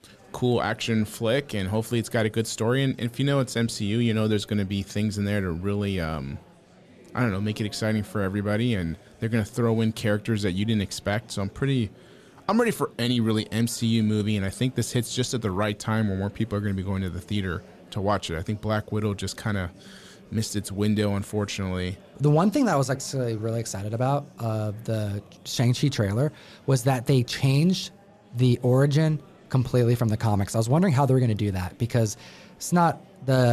cool action flick and hopefully it's got a good story and if you know it's mcu you know there's gonna be things in there to really um I don't know make it exciting for everybody and they're gonna throw in characters that you didn't expect so I'm pretty I'm ready for any really MCU movie, and I think this hits just at the right time where more people are going to be going to the theater to watch it. I think Black Widow just kind of missed its window, unfortunately. The one thing that I was actually really excited about of the Shang Chi trailer was that they changed the origin completely from the comics. I was wondering how they were going to do that because it's not the